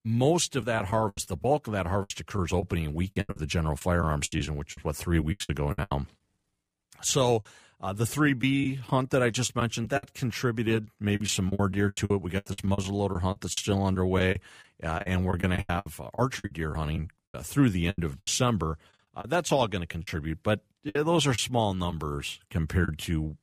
most of that harvest, the bulk of that harvest occurs opening weekend of the general firearm season, which is what, three weeks ago now. So uh, the three B hunt that I just mentioned that contributed maybe some more deer to it. We got this muzzleloader hunt that's still underway, uh, and we're going to have archery deer hunting uh, through the end of December. Uh, that's all going to contribute, but yeah, those are small numbers compared to